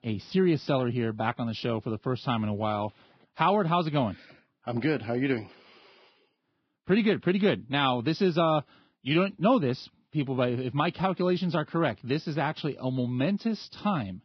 a serious seller here back on the show for the first time in a while. Howard, how's it going? I'm good. How are you doing? Pretty good. Pretty good. Now, this is a uh, you don't know this. People, but if my calculations are correct, this is actually a momentous time,